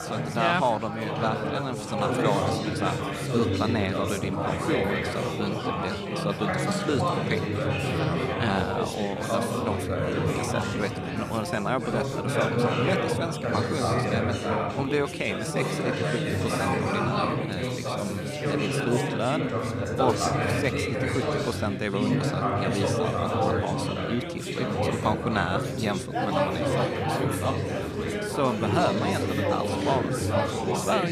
Så att där ja. har de ju verkligen en sån här fråga som är så här hur planerar du din pension så att du inte, blir, så att du inte får slut på pengar? Mm. Eh, och där, de och olika sätt. Du vet, och sen när jag berättade för dem, så här, du vet i svenska pensionssystemet, om det är okej okay med 60 till 70 av dina, eh, liksom, din slutlön, och 60 till 70 procent är vad undersökningar visar att man har som utgifter som pensionär jämfört med när man är i 40-årsåldern, så behöver man egentligen inte alls spara till pension i